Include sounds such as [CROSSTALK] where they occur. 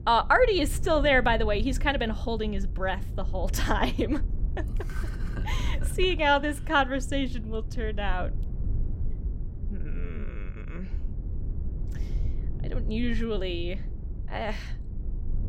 Uh, Artie is still there, by the way. He's kind of been holding his breath the whole time, [LAUGHS] [LAUGHS] seeing how this conversation will turn out. Hmm. I don't usually. I,